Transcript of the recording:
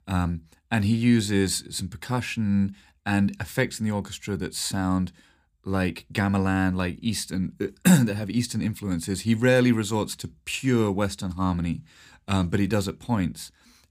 and he uses some percussion and effects in the orchestra that sound like gamelan, like eastern that have eastern influences. He rarely resorts to pure western harmony, um, but he does at points.